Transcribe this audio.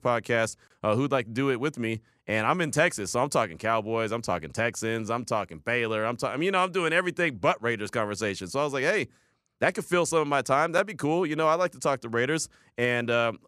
podcast uh, who'd like to do it with me and i'm in texas so i'm talking cowboys i'm talking texans i'm talking baylor i'm talking mean, you know i'm doing everything but raiders conversation so i was like hey that could fill some of my time. That'd be cool. You know, I like to talk to Raiders and